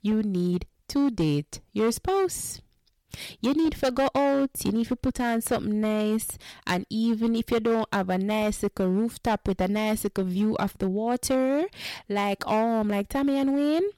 you need to date your spouse. You need to go out. You need to put on something nice. And even if you don't have a nice little rooftop with a nice little view of the water, like um, like Tommy and